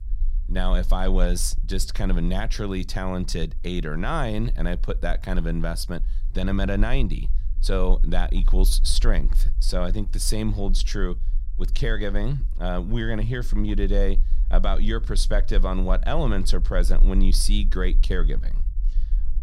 Now, if I was just kind of a naturally talented eight or nine and I put that kind of investment, then I'm at a 90. So that equals strength. So I think the same holds true with caregiving. Uh, we're going to hear from you today about your perspective on what elements are present when you see great caregiving,